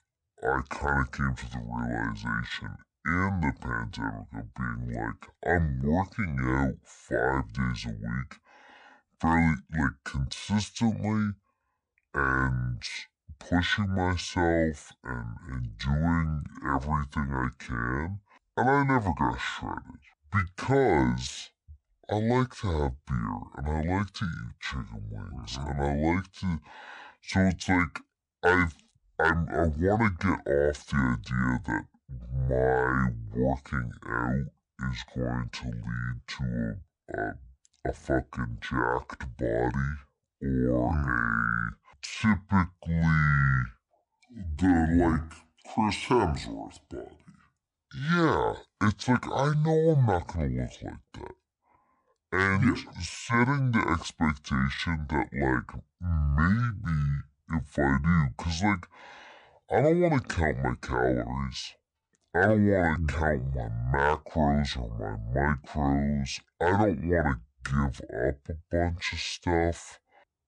i kind of came to the realization in the pandemic of being like i'm working out five days a week fairly like consistently and pushing myself and, and doing everything I can. And I never got shredded because I like to have beer and I like to eat chicken wings. Mm-hmm. And I like to. So it's like, I've, I'm, I I want to get off the idea that my working out is going to lead to a, a, a fucking jacked body or mm. a typically. The like Chris Hemsworth body. Yeah. It's like, I know I'm not going to look like that. And yeah. setting the expectation that, like, maybe if I do, because like, I don't want to count my calories. I don't wanna count my macros or my micros. I don't want to give up a bunch of stuff.